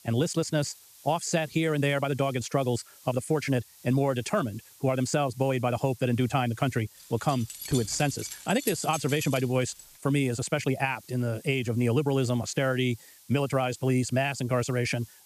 and listlessness, offset here and there by the dogged struggles of the fortunate and more determined? Who are themselves buoyed by the hope that in due time the country will come to its senses? I think this observation by Du Bois for me is especially apt in the age of neoliberalism, austerity, militarized police, mass incarceration,